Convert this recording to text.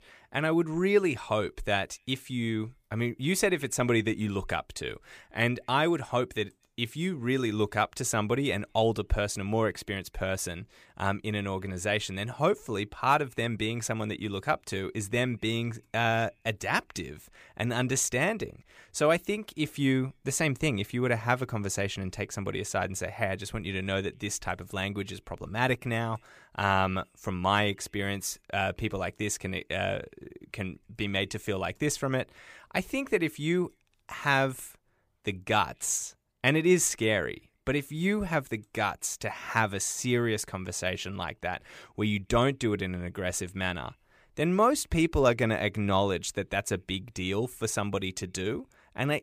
And I would really hope that if you, I mean, you said if it's somebody that you look up to, and I would hope that. It- if you really look up to somebody, an older person, a more experienced person um, in an organization, then hopefully part of them being someone that you look up to is them being uh, adaptive and understanding. So I think if you, the same thing, if you were to have a conversation and take somebody aside and say, hey, I just want you to know that this type of language is problematic now. Um, from my experience, uh, people like this can, uh, can be made to feel like this from it. I think that if you have the guts, and it is scary, but if you have the guts to have a serious conversation like that, where you don't do it in an aggressive manner, then most people are going to acknowledge that that's a big deal for somebody to do. And I,